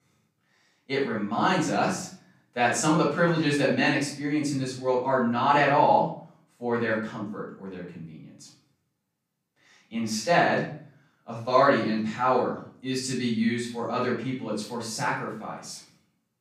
It reminds us that some of the privileges that men experience in this world are not at all for their comfort or their convenience. Instead, authority and power is to be used for other people. It's for sacrifice,